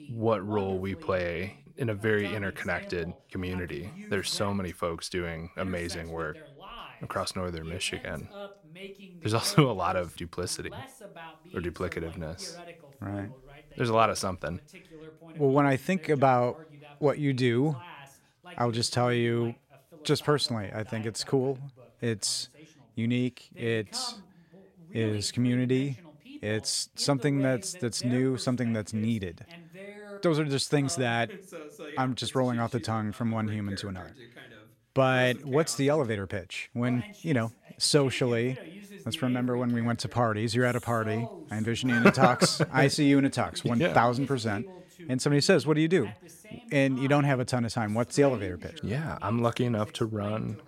what role we play in a very interconnected community there's so many folks doing amazing work across northern michigan there's also a lot of duplicity or duplicativeness right there's a lot of something well when i think about what you do i'll just tell you just personally i think it's cool it's unique it's, it is community it's something that's that's new something that's needed those are just things that I'm just rolling off the tongue from one human to another. But what's the elevator pitch when, you know, socially? Let's remember when we went to parties. You're at a party. I envision you in a talks, I see you in a talks, yeah. 1000%. And somebody says, What do you do? And you don't have a ton of time. What's the elevator pitch? Yeah, I'm lucky enough to run